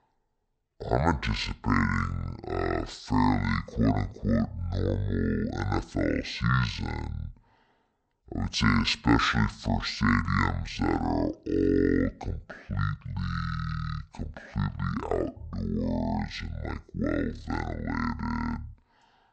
I'm anticipating a fairly quote unquote normal NFL season. I would say, especially for stadiums that are all completely, completely outdoors and like well ventilated.